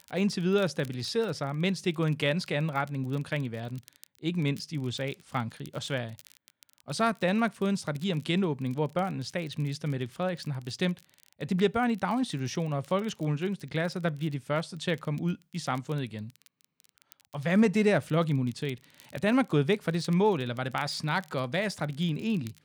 er indtil videre stabiliseret sig, mens det er gået en ganske anden retning ud omkring i verden. Ikke mindst i USA, Frankrig og Sverige. Og så har Danmark fået en strategi om genåbning, hvor børnenes statsminister Mette Frederiksen har bestemt, at det bliver børn i daginstitutioner og folkeskolens yngste klasser, der bliver de første til at komme ud i samfundet igen. Og hvad med det der flokimmunitet? Er Danmark gået væk fra det som mål, eller var det bare snak, og hvad er strategien egentlig?